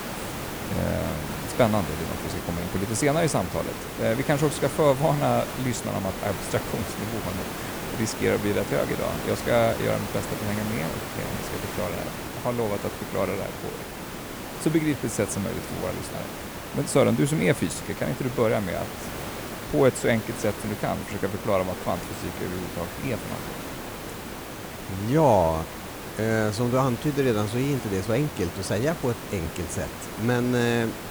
Spännande, det är något vi ska komma in på lite senare i samtalet. Vi kanske också ska förvarna lyssnarna om att abstraktionsnivån riskerar att bli rätt hög idag. Jag ska göra mitt bästa för att hänga med och ni ska förklara det här. Jag har lovat att förklara det här på ett så begripligt sätt som möjligt för våra lyssnare. Men Sören, du som är fysiker, kan inte du börja med att på ett så enkelt sätt som du kan försöka förklara vad kvantfysik överhuvudtaget är för någonting? Ja, som du antydde redan så är inte det så enkelt att säga på ett enkelt sätt. Men,